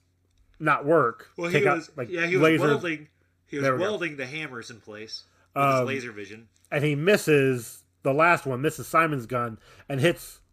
not work well take he, out, was, like, yeah, he, was welding, he was there welding we the hammers in place with um, his laser vision, and he misses the last one. Misses Simon's gun and hits